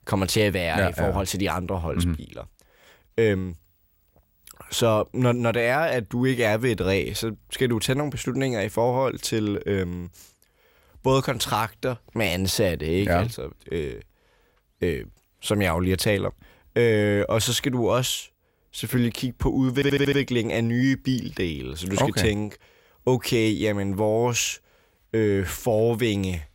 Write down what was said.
kommer til at være ja, ja. i forhold til de andre holdspiler. Mm-hmm. Øhm, så når, når det er, at du ikke er ved et ræg, så skal du tage nogle beslutninger i forhold til øhm, både kontrakter med ansatte, ikke? Ja. Altså, øh, øh, som jeg jo lige har talt om. Øh, og så skal du også selvfølgelig kigge på udvikling af nye bildele, så du skal okay. tænke, okay, jamen vores øh, forvinge